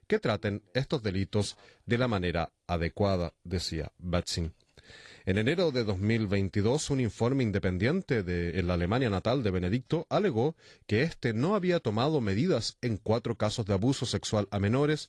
que traten estos delitos de la manera adecuada, decía Batsing. En enero de 2022 un informe independiente de la Alemania natal de Benedicto alegó que éste no había tomado medidas en cuatro casos de abuso sexual a menores